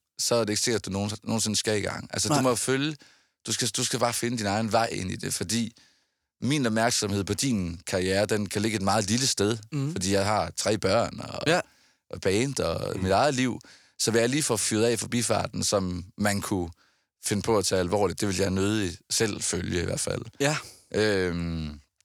så er det ikke sikkert, at du nogen skal i gang. Altså, Nej. Du må følge, du skal, du skal bare finde din egen vej ind i det, fordi min opmærksomhed på din karriere, den kan ligge et meget lille sted, mm. fordi jeg har tre børn, og er ja. og, band og mm. mit eget liv, så vil jeg lige få fyret af for bifarten, som man kunne finde på at tage alvorligt, det vil jeg nødigt selv følge i hvert fald. Ja. Øhm,